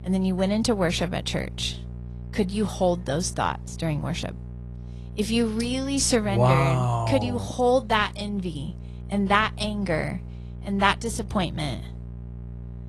And then you went into worship at church. Could you hold those thoughts during worship? If you really surrendered, wow. could you hold that envy and that anger and that disappointment?